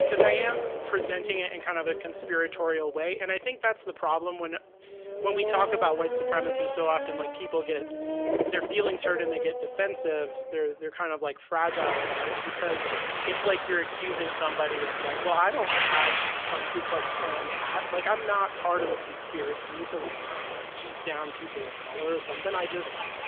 Because I am presenting it in kind of a conspiratorial way, and I think that's the problem when, when we talk about white supremacy, so often like people get their feelings hurt and they get defensive. They're they're kind of like fragile about it because it's like you're accusing somebody of like, well, I don't have a Ku Klux Klan hat. Like I'm not part of a conspiracy to like keep down people of color or something I just